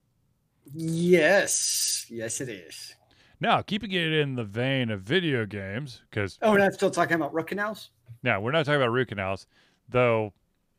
Yes, yes, it is. Now, keeping it in the vein of video games, because oh, we're not still talking about root canals. No, we're not talking about root canals, though.